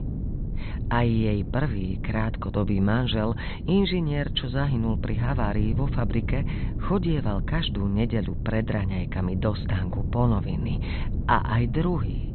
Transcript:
Aj jej prvý krátkodobý manžel, inžinier, čo zahynul pri havárii vo fabrike, chodieval každú nedeľu pred raňajkami do stánku noviny. A aj druhý,